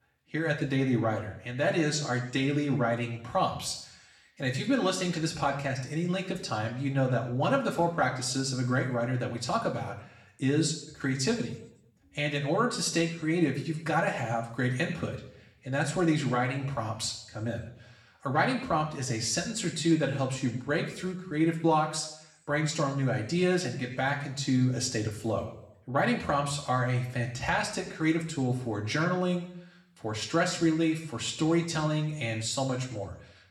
here at the Daily Writer, and that is our daily writing prompts. And if you've been listening to this podcast any length of time, you know that one of the four practices of a great writer that we talk about is creativity. And in order to stay creative, you've got to have great input. And that's where these writing prompts come in. A writing prompt is a sentence or two that helps you break through creative blocks brainstorm new ideas and get back into a state of flow writing prompts are a fantastic creative tool for journaling for stress relief for storytelling and so much more